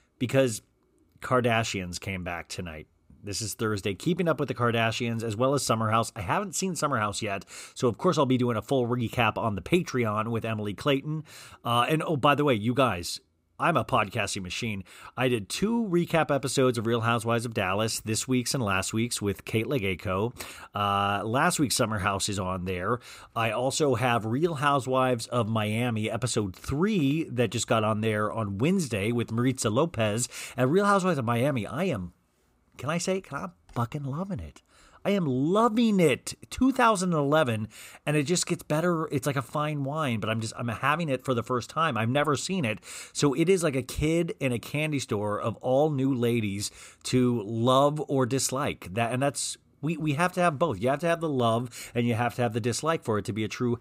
because Kardashians came back tonight. This is Thursday, keeping up with the Kardashians as well as Summerhouse. I haven't seen Summerhouse yet, so of course I'll be doing a full recap on the Patreon with Emily Clayton. Uh, and oh, by the way, you guys. I'm a podcasting machine. I did two recap episodes of Real Housewives of Dallas this week's and last week's with Kate Legaco. Uh, last week's Summer House is on there. I also have Real Housewives of Miami episode three that just got on there on Wednesday with Maritza Lopez. and Real Housewives of Miami, I am, can I say, I'm fucking loving it. I am loving it. 2011 and it just gets better. It's like a fine wine, but I'm just I'm having it for the first time. I've never seen it. So it is like a kid in a candy store of all new ladies to love or dislike. That and that's we we have to have both. You have to have the love and you have to have the dislike for it to be a true